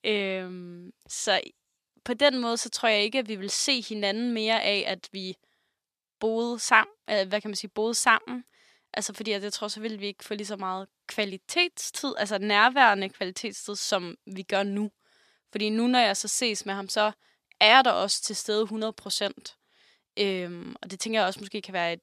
øh, så... På den måde, så tror jeg ikke, at vi vil se hinanden mere af, at vi både sammen. Hvad kan man sige? Boede sammen. Altså, fordi jeg, jeg tror, så ville vi ikke få lige så meget kvalitetstid. Altså, nærværende kvalitetstid, som vi gør nu. Fordi nu, når jeg så ses med ham, så er der også til stede 100%. Øhm, og det tænker jeg også måske kan være